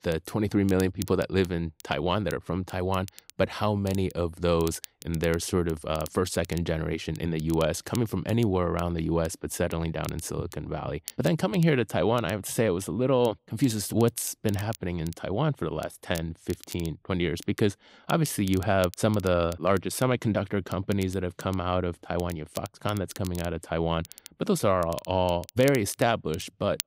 the 23 million people that live in Taiwan that are from Taiwan. But how many of those in their sort of uh, first, second generation in the US coming from anywhere around the US but settling down in Silicon Valley? But then coming here to Taiwan, I have to say it was a little confused as to what's been happening in Taiwan for the last 10, 15, 20 years. Because obviously you have some of the largest semiconductor companies that have come out of Taiwan. You have Foxconn that's coming out of Taiwan, but those are all very established but